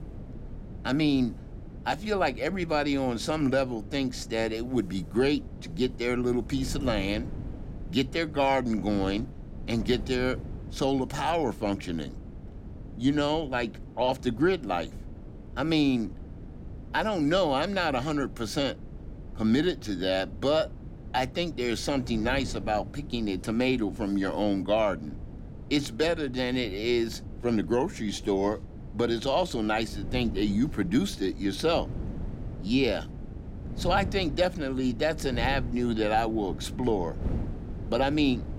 I mean, I feel like everybody on some level thinks that it would be great to get their little piece of land, get their garden going, and get their solar power functioning. You know, like off the grid life. I mean, I don't know. I'm not 100% committed to that, but I think there's something nice about picking a tomato from your own garden. It's better than it is from the grocery store, but it's also nice to think that you produced it yourself. Yeah. So I think definitely that's an avenue that I will explore. But I mean,